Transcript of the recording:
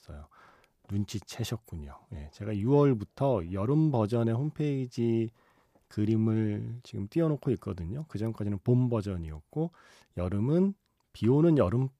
눈치채셨군요 예, 제가 6월부터 여름 버전의 홈페이지 그림을 지금 띄워놓고 있거든요 그전까지는 봄 버전이었고 여름은 비오는